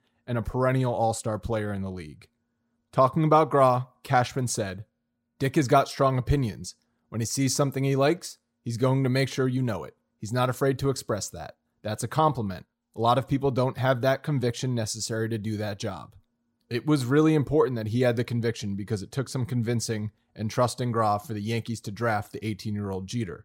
and a perennial all star player in the league. Talking about Graw, Cashman said, Dick has got strong opinions. When he sees something he likes, he's going to make sure you know it. He's not afraid to express that. That's a compliment. A lot of people don't have that conviction necessary to do that job. It was really important that he had the conviction because it took some convincing and trusting Graw for the Yankees to draft the 18 year old Jeter.